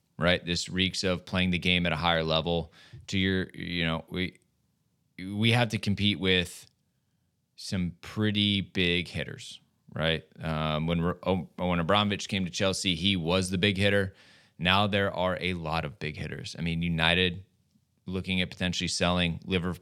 right? This reeks of playing the game at a higher level. To your, you know, we we have to compete with some pretty big hitters right um, when when abramovich came to chelsea he was the big hitter now there are a lot of big hitters i mean united looking at potentially selling